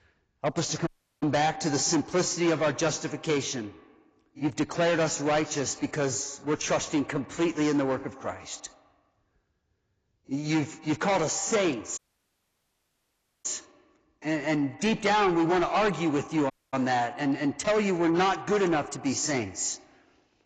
help us to come back to the simplicity of our justification you've declared us righteous because we're trusting completely in the work of christ You've, you've called us saints. And, and deep down, we want to argue with you on that and, and tell you we're not good enough to be saints.